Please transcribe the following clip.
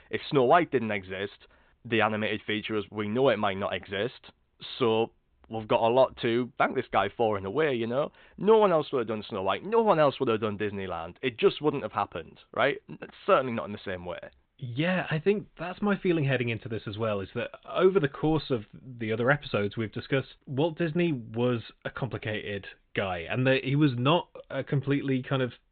If Snow White didn't exist, the animated features we know it might not exist. So we've got a lot to thank this guy for, in a way, you know? No one else would have done Snow White, no one else would have done Disneyland. It just wouldn't have happened, right? It's certainly not in the same way. Yeah, I think that's my feeling heading into this as well is that over the course of the other episodes we've discussed, Walt Disney was a complicated guy and that he was not a completely kind of